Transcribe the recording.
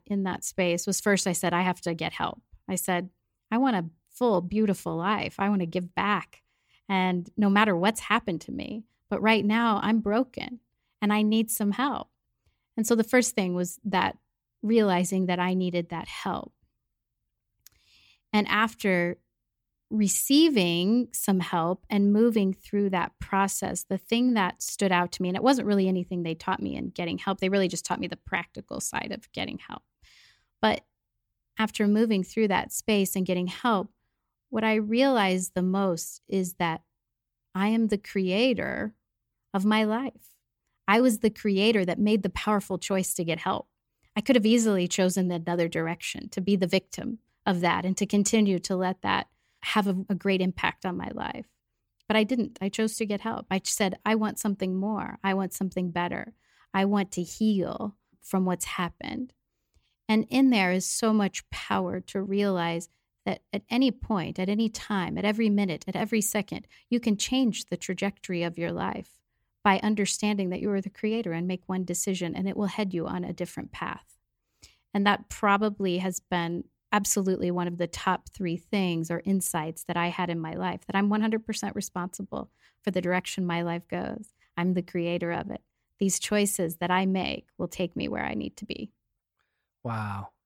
in that space was first I said I have to get help. I said I want a full beautiful life. I want to give back. And no matter what's happened to me, but right now I'm broken and I need some help. And so the first thing was that realizing that I needed that help. And after receiving some help and moving through that process, the thing that stood out to me, and it wasn't really anything they taught me in getting help, they really just taught me the practical side of getting help. But after moving through that space and getting help, what I realize the most is that I am the creator of my life. I was the creator that made the powerful choice to get help. I could have easily chosen another direction to be the victim of that and to continue to let that have a, a great impact on my life. But I didn't. I chose to get help. I just said, I want something more. I want something better. I want to heal from what's happened. And in there is so much power to realize. That at any point, at any time, at every minute, at every second, you can change the trajectory of your life by understanding that you are the creator and make one decision and it will head you on a different path. And that probably has been absolutely one of the top three things or insights that I had in my life that I'm 100% responsible for the direction my life goes. I'm the creator of it. These choices that I make will take me where I need to be. Wow,